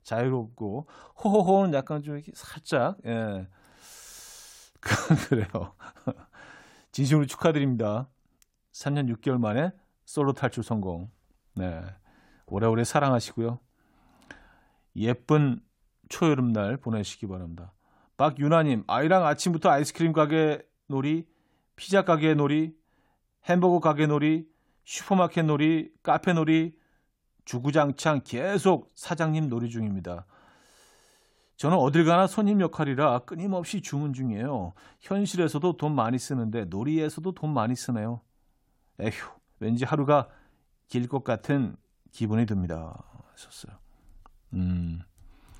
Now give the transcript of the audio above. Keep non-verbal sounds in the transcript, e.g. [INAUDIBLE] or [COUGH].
자유롭고 호호호는 약간 좀 살짝 예 그래요 [LAUGHS] 진심으로 축하드립니다. 3년 6개월 만에 솔로 탈출 성공. 네 오래오래 사랑하시고요 예쁜 초여름 날 보내시기 바랍니다. 박윤아님 아이랑 아침부터 아이스크림 가게 놀이 피자 가게 놀이 햄버거 가게 놀이, 슈퍼마켓 놀이, 카페 놀이, 주구장창 계속 사장님 놀이 중입니다. 저는 어딜가나 손님 역할이라 끊임없이 주문 중이에요. 현실에서도 돈 많이 쓰는데, 놀이에서도 돈 많이 쓰네요. 에휴, 왠지 하루가 길것 같은 기분이 듭니다. 했었어요. 음.